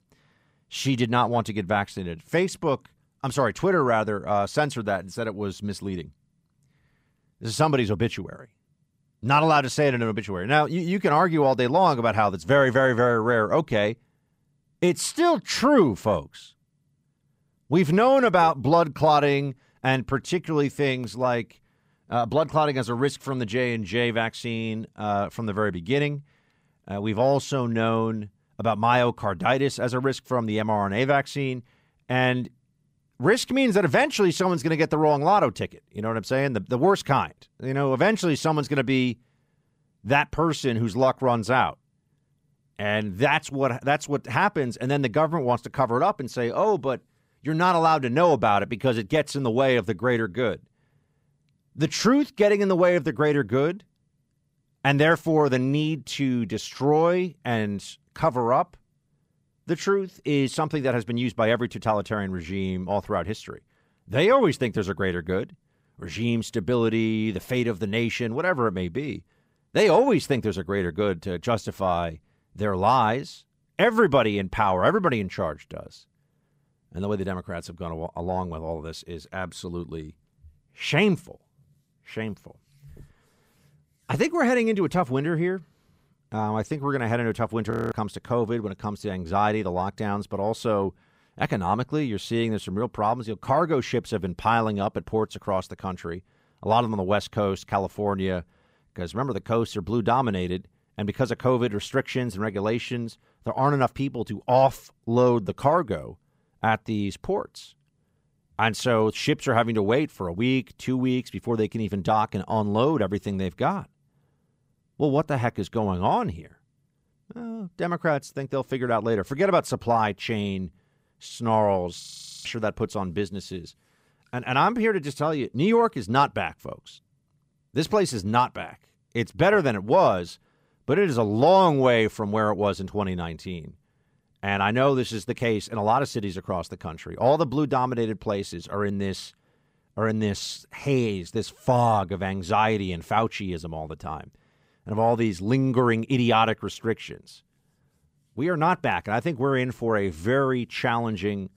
She did not want to get vaccinated. Facebook, I'm sorry, Twitter rather uh, censored that and said it was misleading. This is somebody's obituary. Not allowed to say it in an obituary. Now, you, you can argue all day long about how that's very, very, very rare. Okay. It's still true, folks. We've known about blood clotting and particularly things like. Uh, blood clotting as a risk from the J and J vaccine uh, from the very beginning. Uh, we've also known about myocarditis as a risk from the mRNA vaccine. And risk means that eventually someone's going to get the wrong lotto ticket. You know what I'm saying? The the worst kind. You know, eventually someone's going to be that person whose luck runs out, and that's what that's what happens. And then the government wants to cover it up and say, "Oh, but you're not allowed to know about it because it gets in the way of the greater good." The truth getting in the way of the greater good, and therefore the need to destroy and cover up the truth, is something that has been used by every totalitarian regime all throughout history. They always think there's a greater good regime stability, the fate of the nation, whatever it may be. They always think there's a greater good to justify their lies. Everybody in power, everybody in charge does. And the way the Democrats have gone along with all of this is absolutely shameful. Shameful. I think we're heading into a tough winter here. Uh, I think we're going to head into a tough winter it comes to COVID, when it comes to anxiety, the lockdowns, but also economically, you're seeing there's some real problems. You know, cargo ships have been piling up at ports across the country, a lot of them on the West Coast, California, because remember, the coasts are blue dominated. And because of COVID restrictions and regulations, there aren't enough people to offload the cargo at these ports. And so ships are having to wait for a week, two weeks before they can even dock and unload everything they've got. Well, what the heck is going on here? Oh, Democrats think they'll figure it out later. Forget about supply chain snarls, pressure that puts on businesses. And, and I'm here to just tell you New York is not back, folks. This place is not back. It's better than it was, but it is a long way from where it was in 2019. And I know this is the case in a lot of cities across the country. All the blue-dominated places are in this, are in this haze, this fog of anxiety and Fauciism all the time, and of all these lingering idiotic restrictions. We are not back, and I think we're in for a very challenging